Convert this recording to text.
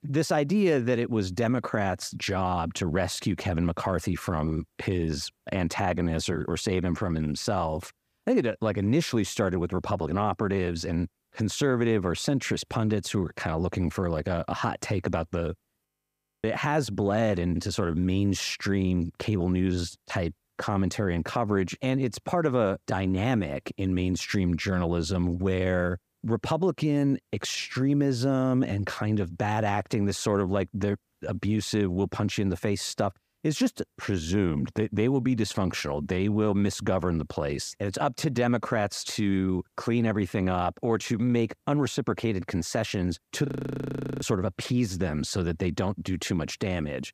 this idea that it was democrats job to rescue kevin mccarthy from his antagonist or, or save him from himself i think it like initially started with republican operatives and conservative or centrist pundits who were kind of looking for like a, a hot take about the but it has bled into sort of mainstream cable news type Commentary and coverage. And it's part of a dynamic in mainstream journalism where Republican extremism and kind of bad acting, this sort of like they're abusive, will punch you in the face stuff, is just presumed. They, they will be dysfunctional. They will misgovern the place. And it's up to Democrats to clean everything up or to make unreciprocated concessions to sort of appease them so that they don't do too much damage